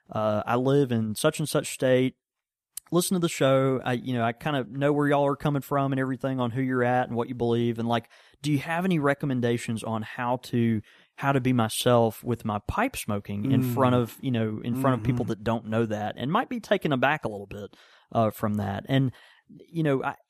uh I live in such and such state, listen to the show, I you know I kind of know where y'all are coming from and everything on who you're at and what you believe and like do you have any recommendations on how to how to be myself with my pipe smoking mm. in front of, you know, in front mm-hmm. of people that don't know that and might be taken aback a little bit, uh, from that. And, you know, I,